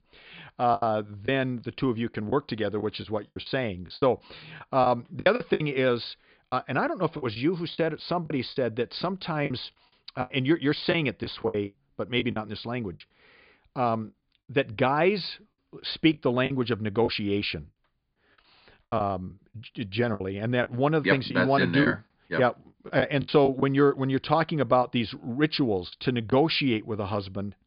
uh, then the two of you can work together which is what you're saying so um, the other thing is uh, and i don't know if it was you who said it somebody said that sometimes uh, and you're you're saying it this way but maybe not in this language. Um, that guys speak the language of negotiation um, g- generally, and that one of the yep, things that you want in to there. do, yep. yeah. And so when you're when you're talking about these rituals to negotiate with a husband